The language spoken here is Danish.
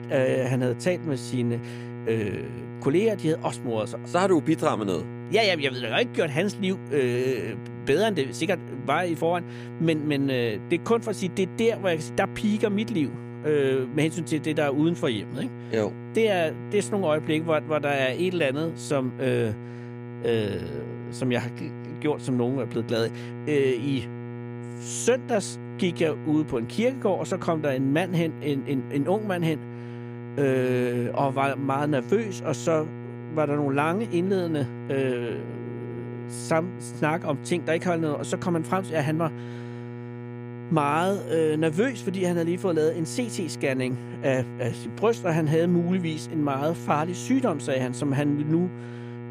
øh, han havde talt med sine øh, kolleger, de hed altså. Så har du bidraget med noget. Ja, ja, jeg ved jeg har ikke gjort hans liv øh, bedre, end det sikkert var i forhånd. Men, men øh, det er kun for at sige, det er der, hvor jeg kan sige, der piker mit liv med hensyn til det, der er uden for hjemmet. Ikke? Jo. Det, er, det er sådan nogle øjeblikke, hvor, hvor, der er et eller andet, som, øh, øh, som jeg har g- gjort, som nogen er blevet glad af. I. Øh, I søndags gik jeg ud på en kirkegård, og så kom der en mand hen, en, en, en ung mand hen, øh, og var meget nervøs, og så var der nogle lange indledende øh, sam- snak om ting, der ikke holdt noget, og så kom han frem til, ja, at han var meget øh, nervøs, fordi han havde lige fået lavet en CT-scanning af, af sit bryst, og han havde muligvis en meget farlig sygdom, sagde han, som han nu